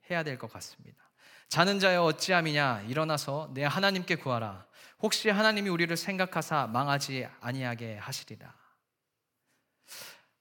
해야 될것 같습니다. 자는 자여 어찌함이냐? 일어나서 내 하나님께 구하라. 혹시 하나님이 우리를 생각하사 망하지 아니하게 하시리라.